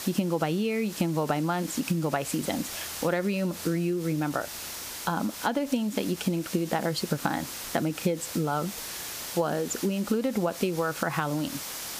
you can go by year, you can go by months, you can go by seasons, whatever you you remember. Um, other things that you can include that are super fun that my kids loved was we included what they were for Halloween